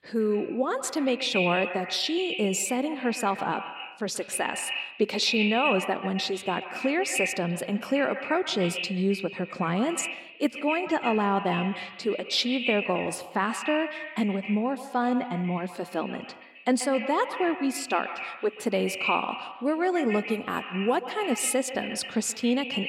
who wants to make sure that she is setting herself up for success because she knows that when she's got clear systems and clear approaches to use with her clients, it's going to allow them to achieve their goals faster and with more fun and more fulfillment. And so that's where we start with today's call. We're really looking at what kind of systems Christina can